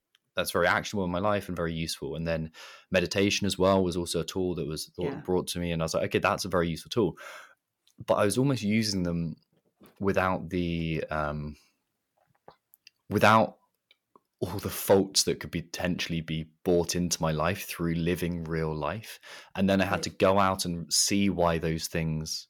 that's very actionable in my life and very useful. And then meditation as well was also a tool that was yeah. that brought to me, and I was like, okay, that's a very useful tool. But I was almost using them without the um, without. All the faults that could potentially be bought into my life through living real life, and then I had to go out and see why those things